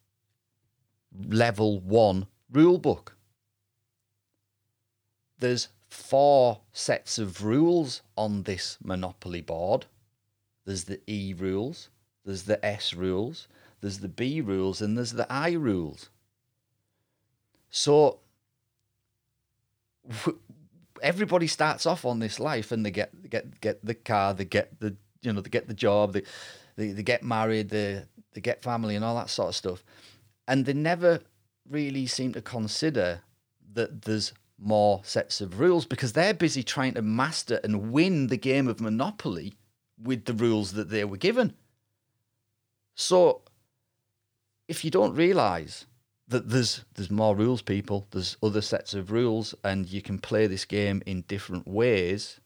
Level one rule book. There's four sets of rules on this Monopoly board. There's the E rules. There's the S rules. There's the B rules, and there's the I rules. So everybody starts off on this life, and they get get get the car, they get the you know they get the job, they they, they get married, they, they get family, and all that sort of stuff. And they never really seem to consider that there's more sets of rules because they're busy trying to master and win the game of Monopoly with the rules that they were given. So if you don't realise that there's, there's more rules, people, there's other sets of rules, and you can play this game in different ways.